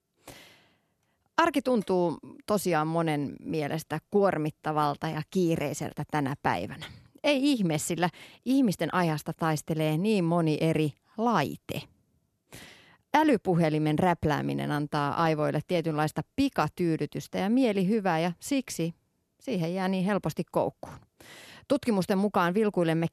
Arki tuntuu tosiaan monen mielestä kuormittavalta ja kiireiseltä tänä päivänä. Ei ihme, sillä ihmisten ajasta taistelee niin moni eri laite. Älypuhelimen räplääminen antaa aivoille tietynlaista pikatyydytystä ja mieli hyvää ja siksi siihen jää niin helposti koukkuun. Tutkimusten mukaan vilkuilemme